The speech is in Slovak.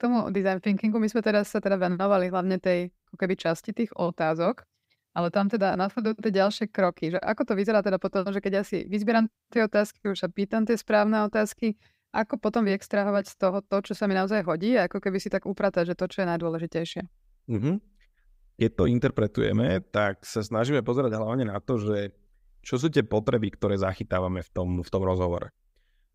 tomu design thinkingu, my sme teda sa teda venovali hlavne tej keby, časti tých otázok, ale tam teda nasledujú tie ďalšie kroky. Že ako to vyzerá teda potom, že keď ja si vyzbieram tie otázky, už sa pýtam tie správne otázky, ako potom vyekstrahovať z toho to, čo sa mi naozaj hodí a ako keby si tak upratať, že to, čo je najdôležitejšie. Mm-hmm. Keď to interpretujeme, tak sa snažíme pozerať hlavne na to, že čo sú tie potreby, ktoré zachytávame v tom, v tom rozhovore